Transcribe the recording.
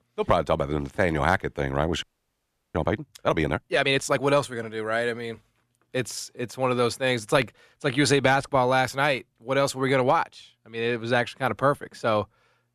probably talk about the Nathaniel Hackett thing, right? With Sean Payton. That'll be in there. Yeah, I mean, it's like what else are we gonna do, right? I mean, it's it's one of those things. It's like it's like USA basketball last night. What else were we gonna watch? I mean, it was actually kind of perfect. So